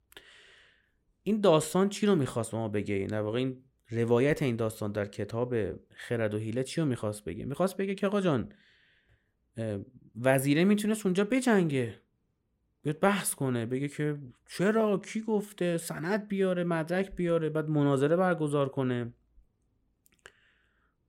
این داستان چی رو میخواست ما بگه این این روایت این داستان در کتاب خرد و هیله چی رو میخواست بگه میخواست بگه که آقا جان وزیره میتونست اونجا بجنگه بیاد بحث کنه بگه که چرا کی گفته سند بیاره مدرک بیاره بعد مناظره برگزار کنه